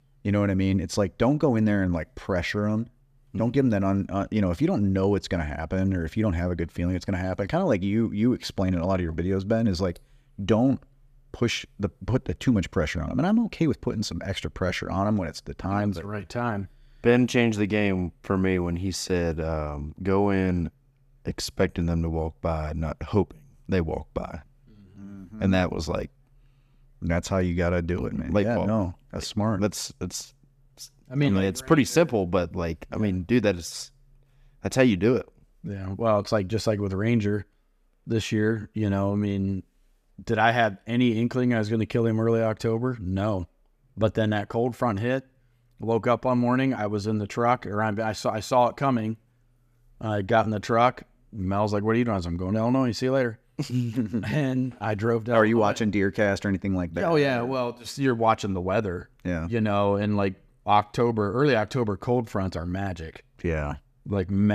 You know what I mean? It's like don't go in there and like pressure them. Mm-hmm. Don't give them that on. You know, if you don't know it's going to happen or if you don't have a good feeling it's going to happen, kind of like you you explain in a lot of your videos, Ben is like, don't push the put the, too much pressure on them. And I'm okay with putting some extra pressure on them when it's the time, Find the so- right time. Ben changed the game for me when he said, um, "Go in expecting them to walk by, not hoping they walk by," mm-hmm. and that was like, "That's how you got to do it, man." Lake yeah, ball. no, that's smart. That's, that's, that's I mean, I mean like it's Ranger, pretty simple, but like, yeah. I mean, dude, that's that's how you do it. Yeah. Well, it's like just like with Ranger, this year, you know. I mean, did I have any inkling I was going to kill him early October? No, but then that cold front hit woke up one morning I was in the truck or I, I saw I saw it coming I got in the truck Mel's like what are you doing I'm going to Illinois see you later and I drove down How are you watching Deercast or anything like that oh yeah well just you're watching the weather yeah you know and like October early October cold fronts are magic yeah like